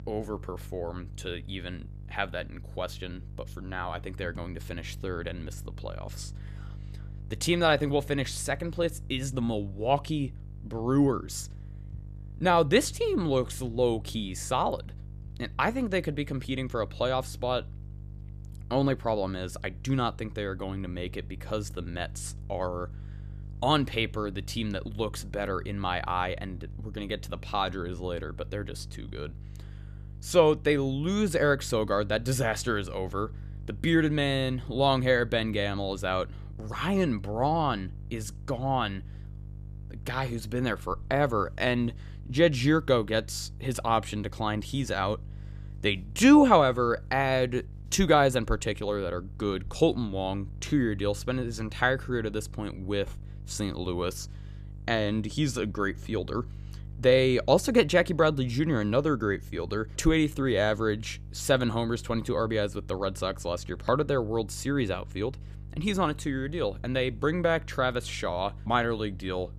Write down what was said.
overperform to even have that in question. But for now, I think they're going to finish third and miss the playoffs. The team that I think will finish second place is the Milwaukee Brewers. Now, this team looks low key solid. And I think they could be competing for a playoff spot. Only problem is, I do not think they are going to make it because the Mets are. On paper, the team that looks better in my eye, and we're going to get to the Padres later, but they're just too good. So they lose Eric Sogard. That disaster is over. The bearded man, long hair, Ben Gamel is out. Ryan Braun is gone. The guy who's been there forever. And Jed Jirko gets his option declined. He's out. They do, however, add two guys in particular that are good Colton Wong, two year deal, spent his entire career to this point with. St. Louis, and he's a great fielder. They also get Jackie Bradley Jr., another great fielder, 283 average, seven homers, 22 RBIs with the Red Sox last year, part of their World Series outfield, and he's on a two year deal. And they bring back Travis Shaw, minor league deal,